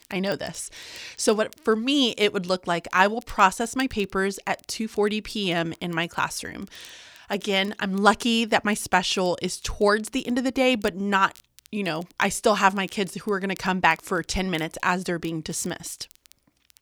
I know this. So what for me, it would look like I will process my papers at 2 40 PM in my classroom. Again, I'm lucky that my special is towards the end of the day, but not you know, I still have my kids who are going to come back for 10 minutes as they're being dismissed.